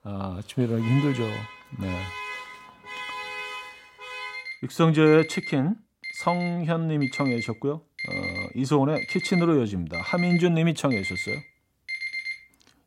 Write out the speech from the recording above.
아, 아침에 일어나기 힘들죠. 네. 육성재의 치킨, 성현님이청해셨고요. 어, 이소원의키친으로여집니다 하민준님이청해셨어요.